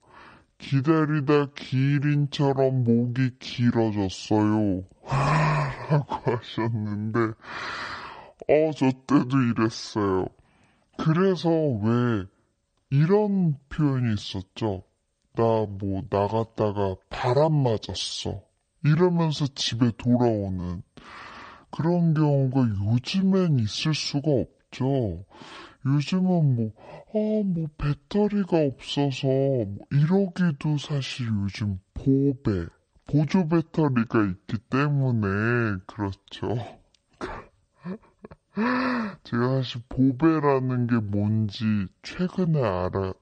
기다리다 기린처럼 목이 길어졌어요 라고 하셨는데 어~ 저때도 이랬어요 그래서 왜 이런 표현이 있었죠 나뭐 나갔다가 바람 맞았어 이러면서 집에 돌아오는 그런 경우가 요즘엔 있을 수가 없죠 요즘은 뭐 아~ 어, 뭐 배터리가 없어서 뭐 이러기도 사실 요즘 보배 보조 배터리가 있기 때문에 그렇죠. 제가 사실 보배라는 게 뭔지 최근에